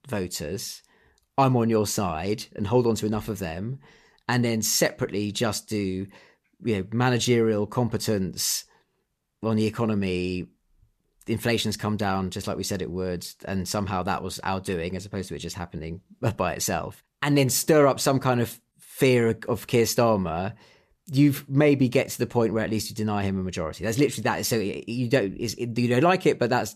voters, I'm on your side and hold on to enough of them, and then separately just do. You know, managerial competence on the economy, the inflation's come down just like we said it would, and somehow that was our doing as opposed to it just happening by itself. And then stir up some kind of fear of Keir Starmer, you've maybe get to the point where at least you deny him a majority. That's literally that. So you don't, you don't like it, but that's